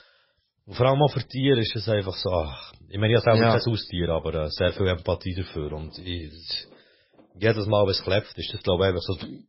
und es vor allem mal für Tiere ist es einfach so... Ach, ich meine, ich also ja habe selber kein Haustier, aber äh, sehr viel Empathie dafür und ich, jedes mal was klappt ist das, glaube ich, einfach so das